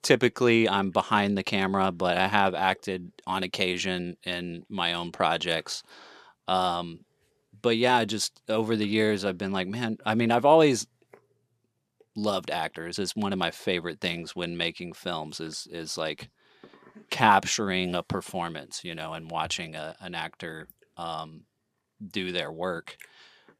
typically i'm behind the camera but i have acted on occasion in my own projects um but yeah just over the years i've been like man i mean i've always loved actors is one of my favorite things when making films is, is like capturing a performance, you know, and watching a, an actor um, do their work.